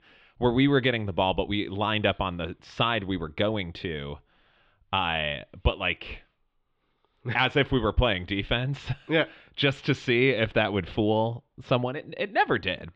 where we were getting the ball but we lined up on the side we were going to I but like as if we were playing defense. yeah. Just to see if that would fool someone. It, it never did,